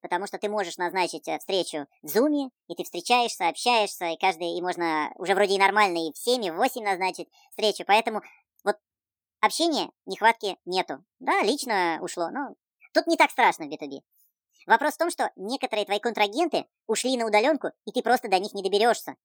потому что ты можешь назначить встречу в зуме, и ты встречаешься, общаешься, и каждый, и можно уже вроде и нормально и в 7, и в 8 назначить встречу. Поэтому вот общения нехватки нету. Да, лично ушло, но тут не так страшно в B2B. Вопрос в том, что некоторые твои контрагенты ушли на удаленку, и ты просто до них не доберешься.